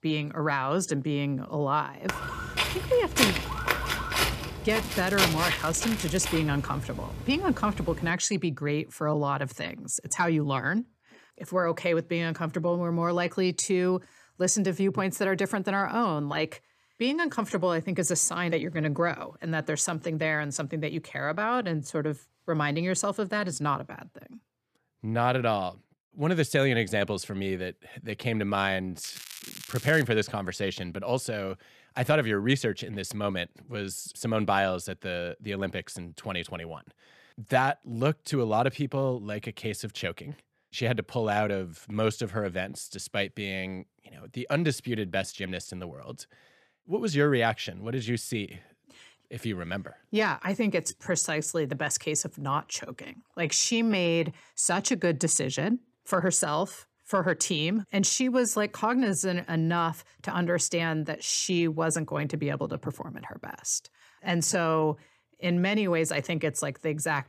being aroused and being alive i think we have to get better and more accustomed to just being uncomfortable being uncomfortable can actually be great for a lot of things it's how you learn if we're okay with being uncomfortable we're more likely to listen to viewpoints that are different than our own like being uncomfortable, I think, is a sign that you're gonna grow and that there's something there and something that you care about, and sort of reminding yourself of that is not a bad thing. Not at all. One of the salient examples for me that that came to mind preparing for this conversation, but also I thought of your research in this moment was Simone Biles at the, the Olympics in 2021. That looked to a lot of people like a case of choking. She had to pull out of most of her events, despite being, you know, the undisputed best gymnast in the world. What was your reaction? What did you see if you remember? Yeah, I think it's precisely the best case of not choking. Like she made such a good decision for herself, for her team, and she was like cognizant enough to understand that she wasn't going to be able to perform at her best. And so in many ways I think it's like the